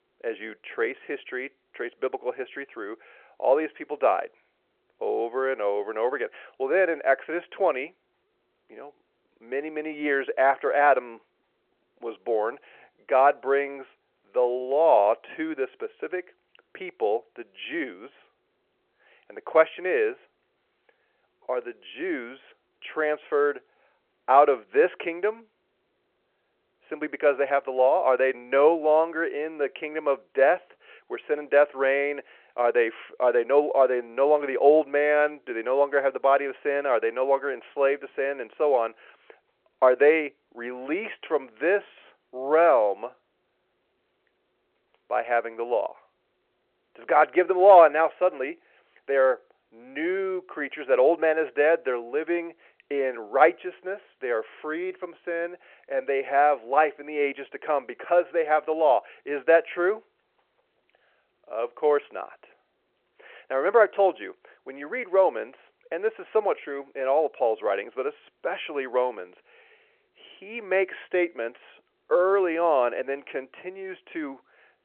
as you trace history trace biblical history through all these people died over and over and over again well then in exodus twenty. you know many many years after adam was born god brings the law to the specific people the jews and the question is are the jews transferred out of this kingdom simply because they have the law are they no longer in the kingdom of death where sin and death reign are they are they no are they no longer the old man do they no longer have the body of sin are they no longer enslaved to sin and so on are they released from this realm by having the law? Does God give them law and now suddenly they are new creatures? That old man is dead. They're living in righteousness. They are freed from sin and they have life in the ages to come because they have the law. Is that true? Of course not. Now, remember, I told you, when you read Romans, and this is somewhat true in all of Paul's writings, but especially Romans. He makes statements early on and then continues to,